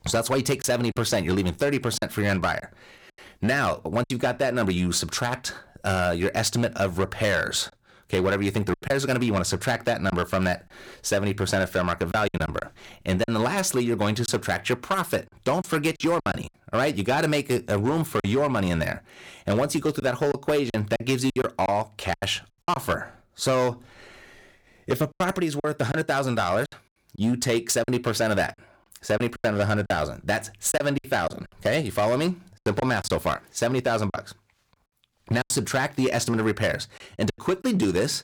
so that's why you take 70% you're leaving 30% for your end buyer now once you've got that number you subtract uh, your estimate of repairs okay whatever you think the repairs are going to be you want to subtract that number from that 70% of fair market value number and then lastly you're going to subtract your profit don't forget your money all right you got to make a, a room for your money in there and once you go through that whole equation that gives you your all cash offer so if a property is worth $100000 you take 70% of that Seventy percent of the hundred thousand—that's seventy thousand. Okay, you follow me? Simple math so far. Seventy thousand bucks. Now subtract the estimate of repairs, and to quickly do this,